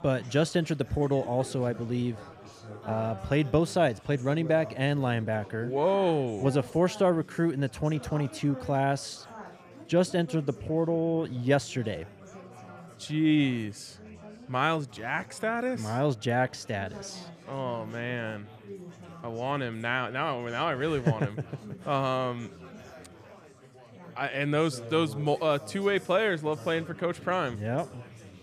But just entered the portal, also I believe. Uh, played both sides. Played running back and linebacker. Whoa! Was a four-star recruit in the twenty twenty-two class just entered the portal yesterday jeez miles Jack status miles Jack status oh man I want him now now, now I really want him um I and those those mo, uh, two-way players love playing for coach Prime yeah